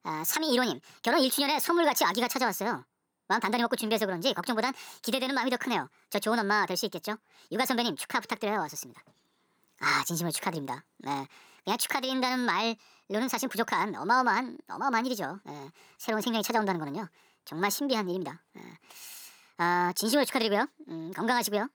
아, 삼위일호님 결혼 1주년에 선물 같이 아기가 찾아왔어요. 마음 단단히 먹고 준비해서 그런지 걱정보단 기대되는 마음이 더 크네요. 저 좋은 엄마 될수 있겠죠? 육아 선배님 축하 부탁드려 왔었습니다. 아, 진심으로 축하드립니다. 네, 그냥 축하 드린다는 말. 루는 사실은 부족한 어마어마한, 어마어마한 일이죠. 에, 새로운 생명이 찾아온다는 거는요. 정말 신비한 일입니다. 에, 아, 진심으로 축하드리고요. 음, 건강하시고요.